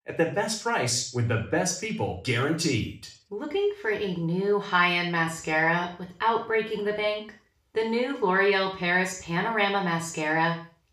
at the best price with the best people guaranteed. Looking for a new high end mascara without breaking the bank? The new L'Oreal Paris Panorama Mascara